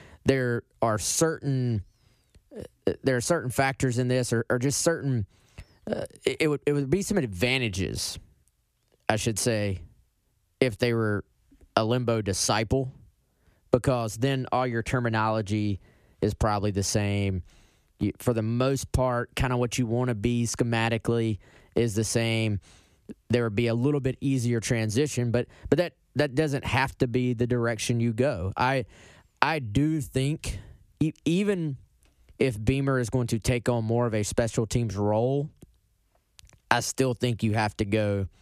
there are certain there are certain factors in this or, or just certain uh, it, it, would, it would be some advantages, I should say if they were a limbo disciple because then all your terminology is probably the same. You, for the most part, kind of what you want to be schematically is the same. There would be a little bit easier transition but but that that doesn't have to be the direction you go. I I do think e- even if Beamer is going to take on more of a special team's role, I still think you have to go